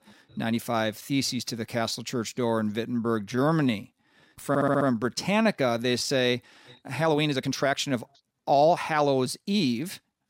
Theses to the Castle Church door in Wittenberg, Germany. From Britannica, they say, Halloween is a contraction of All Hallows Eve.